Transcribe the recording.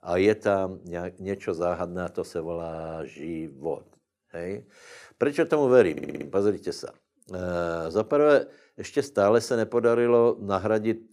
a je tam něco záhadné a to se volá život. Proč tomu verím? Pozrite se. E, Za prvé, ještě stále se nepodarilo nahradit